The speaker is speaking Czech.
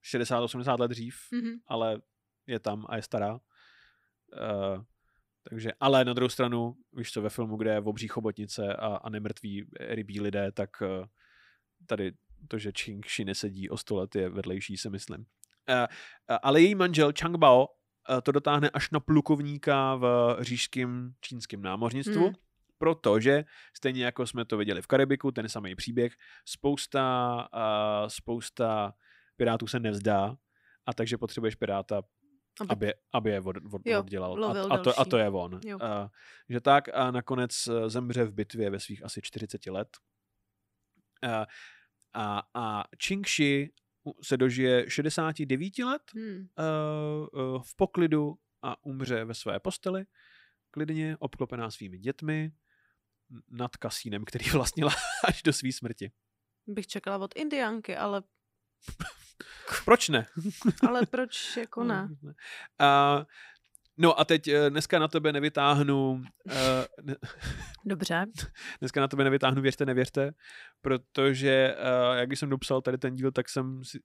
let dřív. Mm-hmm. Ale je tam a je stará. E, takže, Ale na druhou stranu, víš co, ve filmu, kde je v obří chobotnice a, a nemrtví rybí lidé, tak tady to, že Shi nesedí o 100 let, je vedlejší, se myslím. E, ale její manžel, Chang Bao, to dotáhne až na plukovníka v řížským čínském námořnictvu. Mm-hmm. Protože, stejně jako jsme to viděli v Karibiku, ten je samý příběh, spousta, uh, spousta pirátů se nevzdá a takže potřebuješ piráta, aby, aby, aby je od, od, jo, oddělal. A, a, to, a to je on. Uh, že tak a nakonec zemře v bitvě ve svých asi 40 let. Uh, a a ching se dožije 69 let hmm. uh, v poklidu a umře ve své posteli klidně, obklopená svými dětmi. Nad kasínem, který vlastnila až do své smrti. Bych čekala od indiánky, ale. proč ne? ale proč jako ne? A, no a teď dneska na tebe nevytáhnu. Uh, ne... Dobře. dneska na tebe nevytáhnu, věřte, nevěřte, protože uh, jak jsem dopsal tady ten díl, tak jsem si,